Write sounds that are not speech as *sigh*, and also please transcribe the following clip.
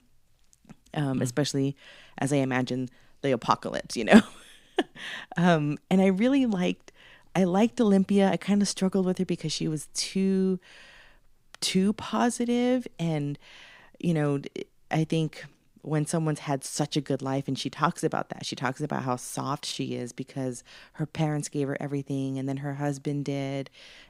um mm. especially as i imagine the apocalypse you know *laughs* um and i really liked i liked olympia i kind of struggled with her because she was too too positive and you know i think when someone's had such a good life and she talks about that. She talks about how soft she is because her parents gave her everything and then her husband did.